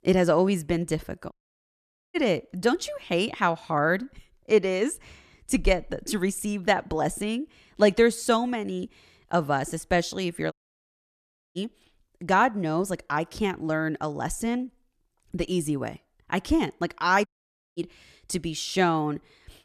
it has always been difficult, hated it. Don't you hate how hard it is to get the, to receive that blessing? Like there's so many. Of us, especially if you're like God knows, like, I can't learn a lesson the easy way. I can't. Like, I need to be shown